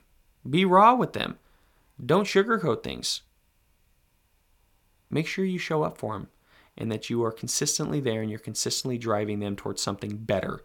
be raw with them. Don't sugarcoat things. Make sure you show up for them and that you are consistently there and you're consistently driving them towards something better,